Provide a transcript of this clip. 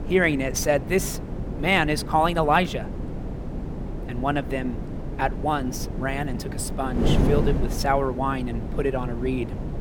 hearing it said, This man is calling Elijah. And one of them at once ran and took a sponge, filled it with sour wine, and put it on a reed,